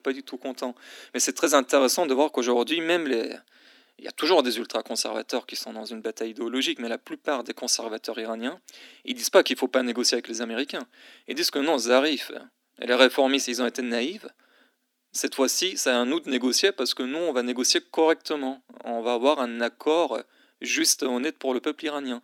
pas du tout contents. Mais c'est très intéressant de voir qu'aujourd'hui, même les... Il y a toujours des ultra-conservateurs qui sont dans une bataille idéologique, mais la plupart des conservateurs iraniens, ils ne disent pas qu'il ne faut pas négocier avec les Américains. Ils disent que non, Zarif, les réformistes, ils ont été naïfs. Cette fois-ci, c'est à nous de négocier parce que nous, on va négocier correctement. On va avoir un accord juste et honnête pour le peuple iranien.